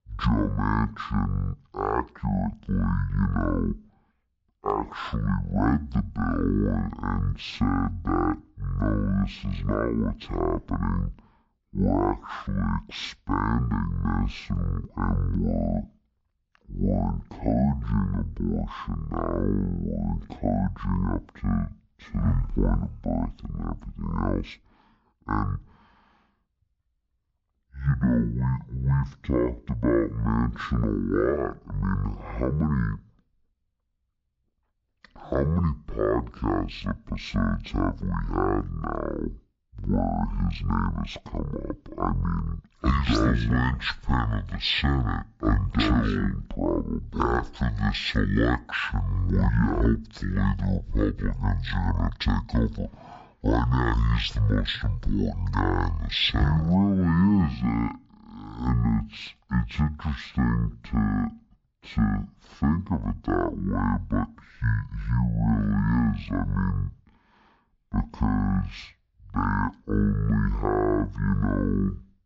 Joe Manchin accurately, you know, actually read the bill and, and said that no, this is not what's happening. We're actually expanding this and and we're we're encouraging abortion now and we're encouraging up to, to the mm-hmm. point of birth and everything else. And you know, we we've talked about Manchin a lot. I mean, how many how many podcast episodes have we had now where his name has come up? I mean, a he's dozen, the linchpin of the Senate until a dozen, probably after this election, when yeah. hopefully the Republicans are going to take over. Right now, he's the most important guy in the Senate. He really is, and it's it's interesting to to think of it that way. But he he really is. I mean, because they only have you know